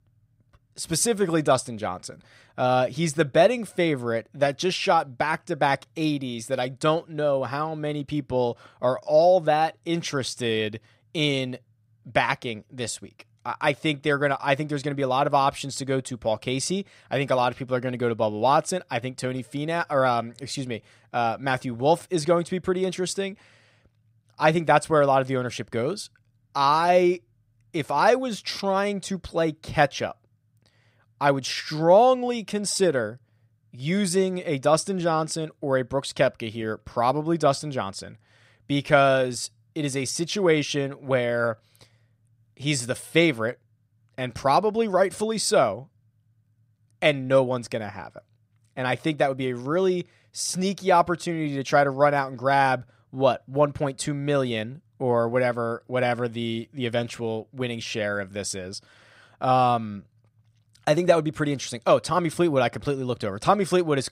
specifically Dustin Johnson. Uh he's the betting favorite that just shot back to back 80s. That I don't know how many people are all that interested in backing this week. I think they're gonna. I think there's gonna be a lot of options to go to Paul Casey. I think a lot of people are gonna go to Bubba Watson. I think Tony Fina or um, excuse me, uh, Matthew Wolf is going to be pretty interesting. I think that's where a lot of the ownership goes. I, if I was trying to play catch up, I would strongly consider using a Dustin Johnson or a Brooks Koepka here. Probably Dustin Johnson, because it is a situation where he's the favorite and probably rightfully so and no one's going to have it and i think that would be a really sneaky opportunity to try to run out and grab what 1.2 million or whatever whatever the the eventual winning share of this is um I think that would be pretty interesting. Oh, Tommy Fleetwood, I completely looked over. Tommy Fleetwood is,